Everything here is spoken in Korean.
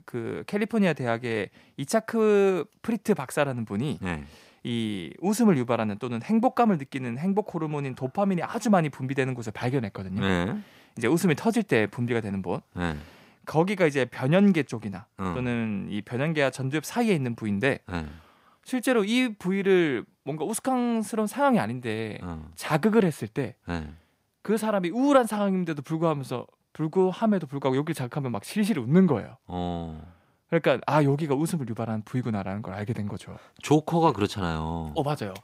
그 캘리포니아 대학의 이차크 프리트 박사라는 분이 네. 이 웃음을 유발하는 또는 행복감을 느끼는 행복 호르몬인 도파민이 아주 많이 분비되는 곳을 발견했거든요. 네. 이제 웃음이 터질 때 분비가 되는 곳 네. 거기가 이제 변연계 쪽이나 어. 또는 이 변연계와 전두엽 사이에 있는 부인데 위 네. 실제로 이 부위를 뭔가 우스꽝스러운 상황이 아닌데 어. 자극을 했을 때. 네. 그 사람이 우울한 상황인데도 불구하고 면서 불구함에도 불구하고 욕을 자극하면 막 실실 웃는 거예요. 어. 그러니까, 아, 여기가 웃음을 유발한 부위구나라는 걸 알게 된 거죠. 조커가 그렇잖아요. 어, 맞아요.